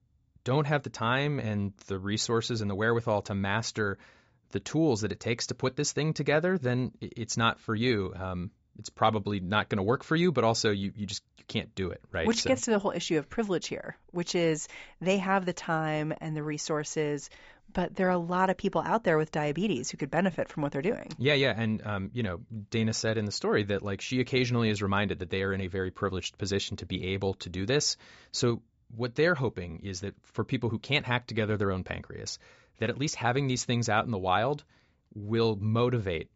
don't have the time and the resources and the wherewithal to master the tools that it takes to put this thing together then it's not for you um, it's probably not going to work for you but also you you just you can't do it right which so. gets to the whole issue of privilege here which is they have the time and the resources but there are a lot of people out there with diabetes who could benefit from what they're doing yeah yeah and um, you know Dana said in the story that like she occasionally is reminded that they are in a very privileged position to be able to do this so what they're hoping is that for people who can't hack together their own pancreas that at least having these things out in the wild, will motivate